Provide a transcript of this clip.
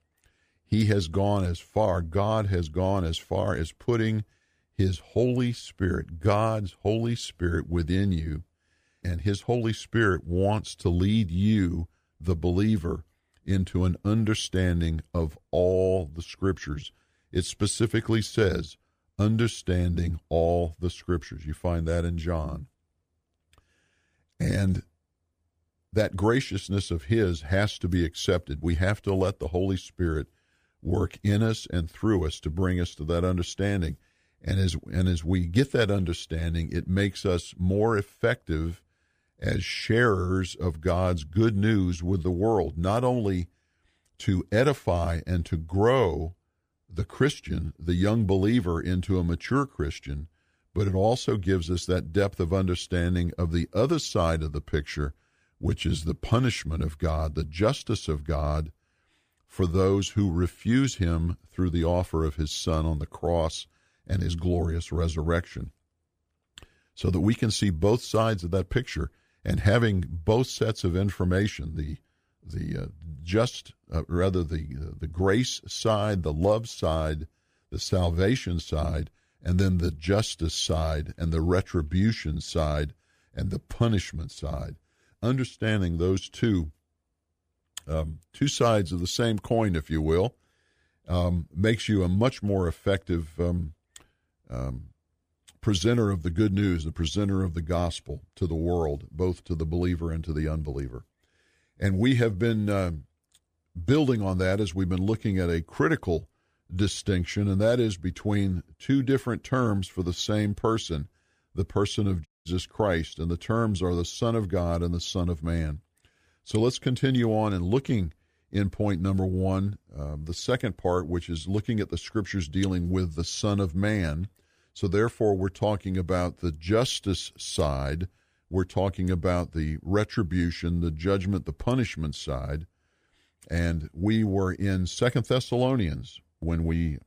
He has gone as far, God has gone as far as putting. His Holy Spirit, God's Holy Spirit within you. And His Holy Spirit wants to lead you, the believer, into an understanding of all the Scriptures. It specifically says, understanding all the Scriptures. You find that in John. And that graciousness of His has to be accepted. We have to let the Holy Spirit work in us and through us to bring us to that understanding. And as, and as we get that understanding, it makes us more effective as sharers of God's good news with the world, not only to edify and to grow the Christian, the young believer into a mature Christian, but it also gives us that depth of understanding of the other side of the picture, which is the punishment of God, the justice of God for those who refuse Him through the offer of His Son on the cross. And his glorious resurrection, so that we can see both sides of that picture, and having both sets of information—the the, the uh, just, uh, rather the uh, the grace side, the love side, the salvation side, and then the justice side, and the retribution side, and the punishment side—understanding those two um, two sides of the same coin, if you will, um, makes you a much more effective. Um, um, presenter of the good news, the presenter of the gospel to the world, both to the believer and to the unbeliever. And we have been uh, building on that as we've been looking at a critical distinction, and that is between two different terms for the same person, the person of Jesus Christ. And the terms are the Son of God and the Son of Man. So let's continue on and looking in point number one, uh, the second part, which is looking at the scriptures dealing with the Son of Man so therefore we're talking about the justice side we're talking about the retribution the judgment the punishment side and we were in second thessalonians when we